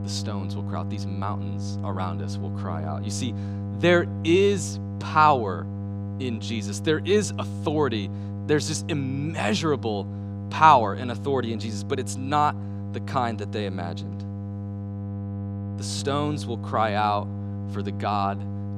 the stones will cry out, these mountains around us will cry out. You see, there is power in Jesus. There is authority. There's this immeasurable power and authority in Jesus, but it's not the kind that they imagined. The stones will cry out for the God